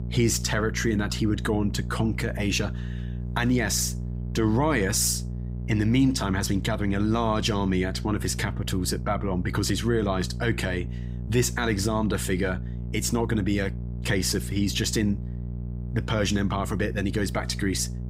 his territory and that he would go on to conquer Asia. And yes, Darius, in the meantime, has been gathering a large army at one of his capitals at Babylon because he's realized okay, this Alexander figure, it's not going to be a case of he's just in. The Persian Empire for a bit, then he goes back to Greece.